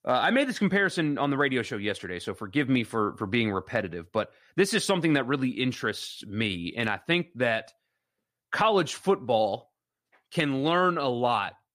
Uh, I made this comparison on the radio show yesterday, so forgive me for, for being repetitive, but this is something that really interests me, and I think that college football can learn a lot